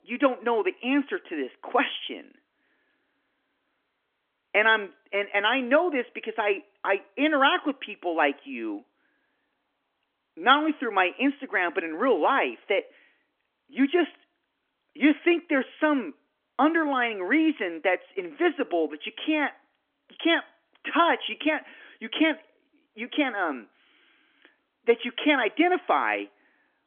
you don't know the answer to this question and I'm and, and I know this because I, I interact with people like you not only through my Instagram but in real life that you just you think there's some underlying reason that's invisible that you can't you can't touch you can't you can't you can't um that you can't identify